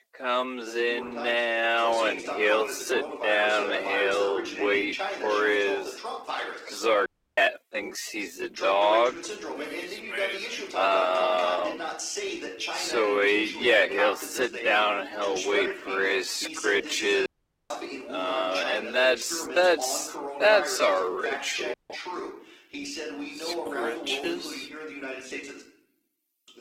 comes in now and he'll sit down and he'll wait for his because our cat thinks he's a dog. Yeah, he's amazing. Um so he, yeah, he'll sit down and he'll wait for his scritches. Uh and that's that's that's our ritual. Scritches?